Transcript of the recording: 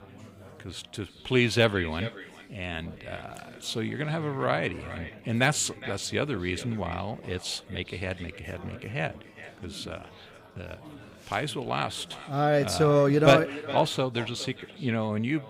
to please everyone and uh, so you're going to have a variety and and that's that's the other reason why it's make ahead make ahead make ahead because uh, the Pies will last. All right, uh, so you know. But also, there's a secret, you know, when you